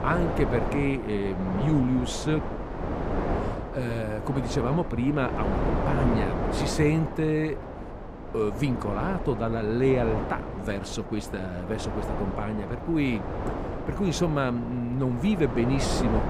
anche perché eh, Julius, eh, come dicevamo prima, ha una compagna, si sente eh, vincolato dalla lealtà verso questa, verso questa compagna, per cui, per cui insomma non vive benissimo